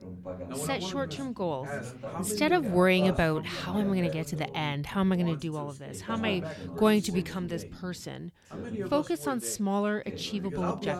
set short-term goals Instead of worrying about how am I going to get to the end? How am I going to do all of this? How am I going to become this person? Focus on smaller, achievable